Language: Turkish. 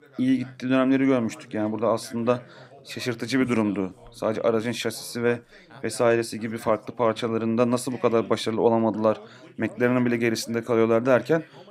iyi gittiği dönemleri görmüştük. Yani burada aslında şaşırtıcı bir durumdu. Sadece aracın şasisi ve vesairesi gibi farklı parçalarında nasıl bu kadar başarılı olamadılar, McLaren'ın bile gerisinde kalıyorlar derken,